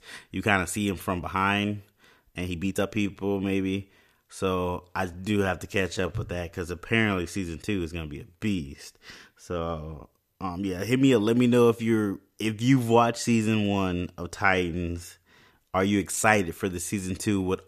You kind of see him from behind and he beats up people maybe. So I do have to catch up with that cuz apparently season 2 is going to be a beast. So um yeah, hit me up, let me know if you're if you've watched season 1 of Titans. Are you excited for the season two with